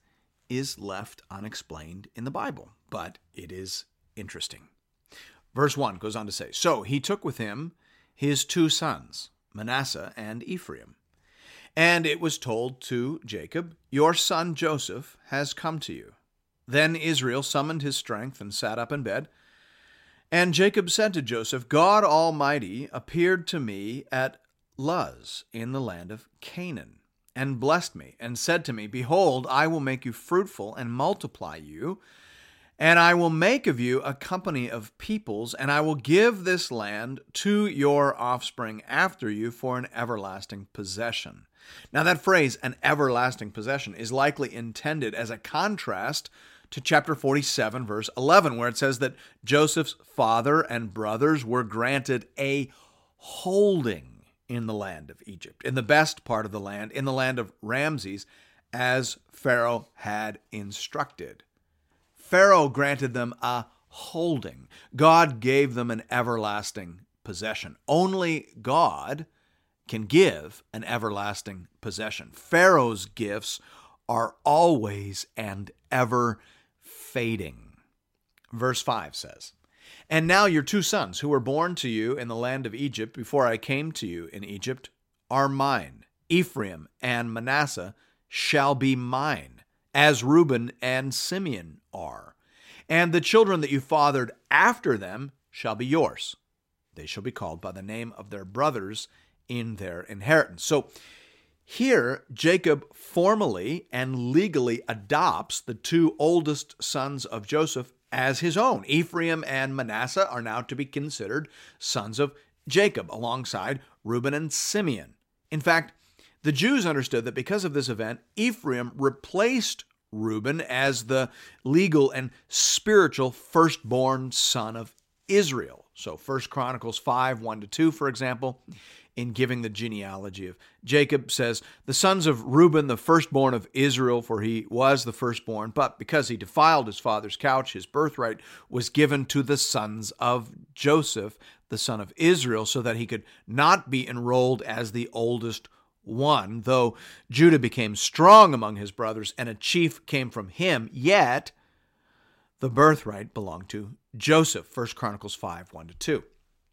Is left unexplained in the Bible, but it is interesting. Verse 1 goes on to say So he took with him his two sons, Manasseh and Ephraim. And it was told to Jacob, Your son Joseph has come to you. Then Israel summoned his strength and sat up in bed. And Jacob said to Joseph, God Almighty appeared to me at Luz in the land of Canaan and blessed me and said to me behold i will make you fruitful and multiply you and i will make of you a company of peoples and i will give this land to your offspring after you for an everlasting possession now that phrase an everlasting possession is likely intended as a contrast to chapter 47 verse 11 where it says that joseph's father and brothers were granted a holding in the land of Egypt, in the best part of the land, in the land of Ramses, as Pharaoh had instructed. Pharaoh granted them a holding. God gave them an everlasting possession. Only God can give an everlasting possession. Pharaoh's gifts are always and ever fading. Verse 5 says, and now your two sons, who were born to you in the land of Egypt before I came to you in Egypt, are mine. Ephraim and Manasseh shall be mine, as Reuben and Simeon are. And the children that you fathered after them shall be yours. They shall be called by the name of their brothers in their inheritance. So here Jacob formally and legally adopts the two oldest sons of Joseph. As his own. Ephraim and Manasseh are now to be considered sons of Jacob alongside Reuben and Simeon. In fact, the Jews understood that because of this event, Ephraim replaced Reuben as the legal and spiritual firstborn son of Israel so first chronicles 5 1 to 2 for example in giving the genealogy of jacob says the sons of reuben the firstborn of israel for he was the firstborn but because he defiled his father's couch his birthright was given to the sons of joseph the son of israel so that he could not be enrolled as the oldest one though judah became strong among his brothers and a chief came from him yet the birthright belonged to joseph 1 chronicles 5 1 to 2